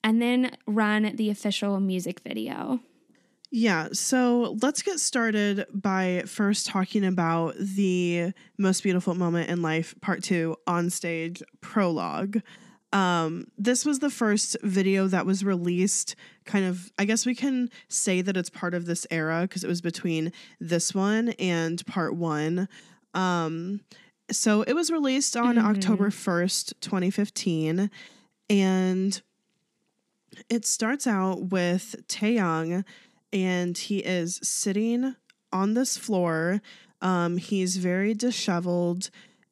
and then run the official music video. Yeah, so let's get started by first talking about the most beautiful moment in life part two on stage prologue. Um, this was the first video that was released. Kind of, I guess we can say that it's part of this era because it was between this one and part one. Um so it was released on mm-hmm. October 1st, 2015, and it starts out with Tae and he is sitting on this floor. Um, he's very disheveled.